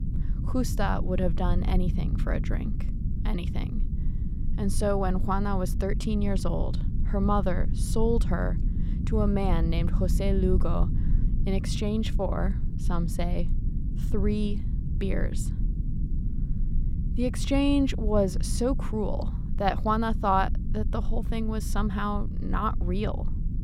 Justa would have done anything for a drink, anything. And so when Juana was 13 years old, her mother sold her to a man named Jose Lugo in exchange for, some say, three beers. The exchange was so cruel that Juana thought that the whole thing was somehow not real.